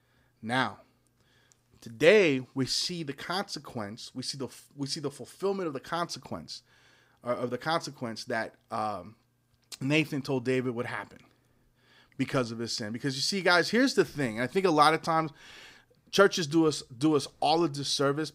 Now, today we see the consequence. We see the we see the fulfillment of the consequence, or of the consequence that um, Nathan told David would happen because of his sin. Because you see, guys, here's the thing. I think a lot of times churches do us do us all a disservice